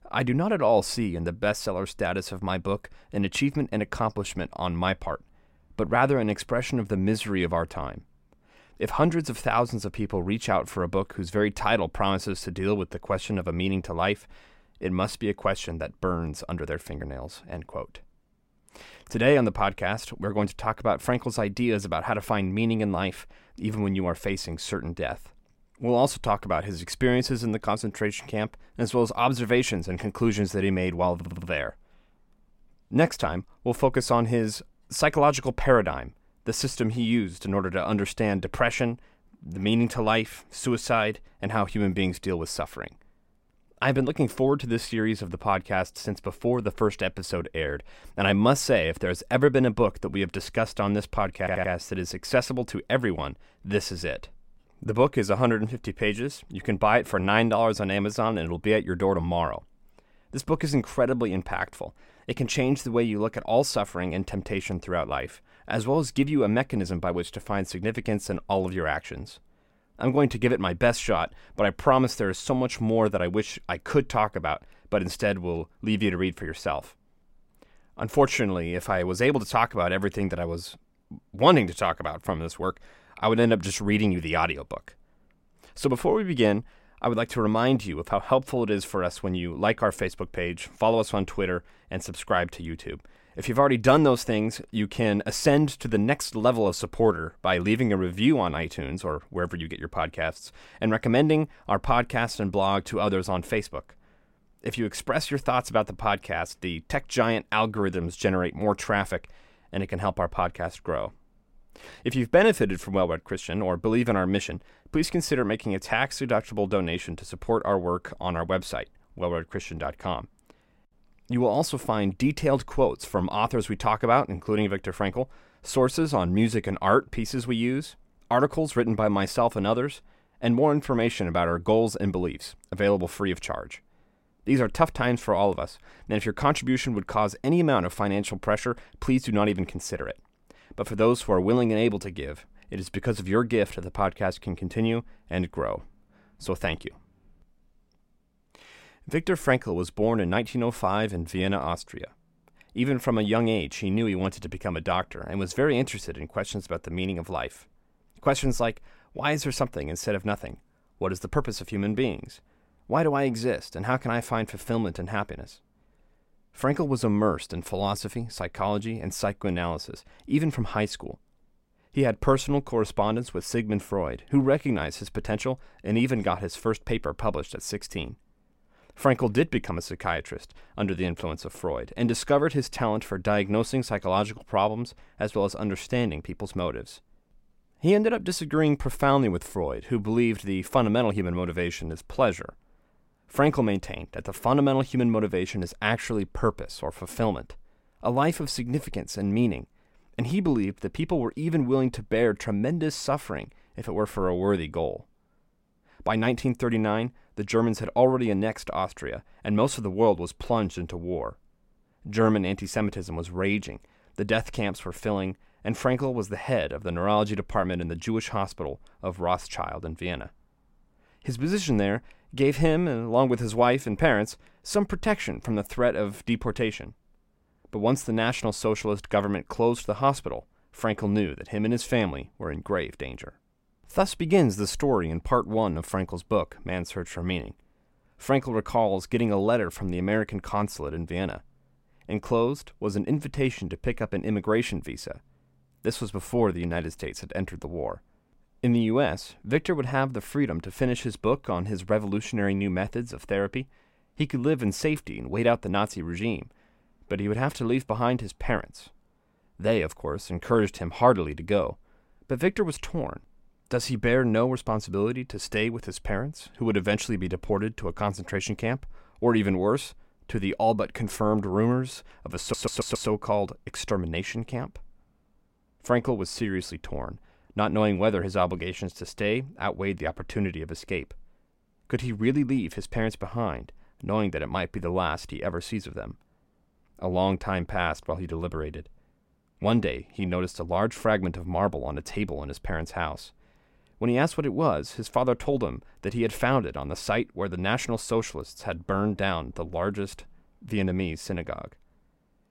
"I do not at all see in the bestseller status of my book an achievement and accomplishment on my part." but rather an expression of the misery of our time. If hundreds of thousands of people reach out for a book whose very title promises to deal with the question of a meaning to life, it must be a question that burns under their fingernails, end quote. Today on the podcast, we're going to talk about Frankl's ideas about how to find meaning in life, even when you are facing certain death. We'll also talk about his experiences in the concentration camp, as well as observations and conclusions that he made while there. Next time, we'll focus on his... Psychological paradigm, the system he used in order to understand depression, the meaning to life, suicide, and how human beings deal with suffering. I've been looking forward to this series of the podcast since before the first episode aired, and I must say, if there has ever been a book that we have discussed on this podcast that is accessible to everyone, this is it. The book is 150 pages. You can buy it for $9 on Amazon, and it'll be at your door tomorrow. This book is incredibly impactful. It can change the way you look at all suffering and temptation throughout life, as well as give you a mechanism by which to find significance in all of your actions. I'm going to give it my best shot, but I promise there is so much more that I wish I could talk about, but instead will leave you to read for yourself. Unfortunately, if I was able to talk about everything that I was wanting to talk about from this work, I would end up just reading you the audiobook. So before we begin, I would like to remind you of how helpful it is for us when you like our Facebook page, follow us on Twitter, and subscribe to YouTube. If you've already done those things, you can ascend to the next level of supporter by leaving a review on iTunes or wherever you get your podcasts and recommending our podcast and blog to others on Facebook. If you express your thoughts about the podcast, the tech giant algorithms generate more traffic and it can help our podcast grow. If you've benefited from WellRead Christian or believe in our mission, please consider making a tax-deductible donation to support our work on our website, wellreadchristian.com. You will also find detailed quotes from authors we talk about, including Viktor Frankl, sources on music and art pieces we use, articles written by myself and others, and more information about our goals and beliefs, available free of charge. These are tough times for all of us, and if your contribution would cause any amount of financial pressure, please do not even consider it. But for those who are willing and able to give, it is because of your gift that the podcast can continue and grow. So thank you. Viktor Frankl was born in 1905 in Vienna, Austria. Even from a young age, he knew he wanted to become a doctor and was very interested in questions about the meaning of life. Questions like why is there something instead of nothing? What is the purpose of human beings? Why do I exist and how can I find fulfillment and happiness? Frankel was immersed in philosophy, psychology, and psychoanalysis, even from high school. He had personal correspondence with Sigmund Freud, who recognized his potential and even got his first paper published at 16. Frankel did become a psychiatrist under the influence of Freud and discovered his talent for diagnosing psychological problems as well as understanding people's motives. He ended up disagreeing profoundly with Freud, who believed the fundamental human motivation is pleasure. Frankel maintained that the fundamental human motivation is actually purpose or fulfillment a life of significance and meaning and he believed that people were even willing to bear tremendous suffering if it were for a worthy goal. by nineteen thirty nine the germans had already annexed austria and most of the world was plunged into war german anti semitism was raging the death camps were filling and frankl was the head of the neurology department in the jewish hospital of rothschild in vienna his position there. Gave him, along with his wife and parents, some protection from the threat of deportation. But once the National Socialist government closed the hospital, Frankel knew that him and his family were in grave danger. Thus begins the story in Part One of Frankel's book, Man's Search for Meaning. Frankel recalls getting a letter from the American consulate in Vienna. Enclosed was an invitation to pick up an immigration visa. This was before the United States had entered the war in the u s victor would have the freedom to finish his book on his revolutionary new methods of therapy he could live in safety and wait out the nazi regime but he would have to leave behind his parents they of course encouraged him heartily to go but victor was torn does he bear no responsibility to stay with his parents who would eventually be deported to a concentration camp or even worse to the all but confirmed rumors of a so called extermination camp frankel was seriously torn not knowing whether his obligations to stay outweighed the opportunity of escape. Could he really leave his parents behind, knowing that it might be the last he ever sees of them? A long time passed while he deliberated. One day he noticed a large fragment of marble on a table in his parents' house. When he asked what it was, his father told him that he had found it on the site where the National Socialists had burned down the largest Vietnamese synagogue.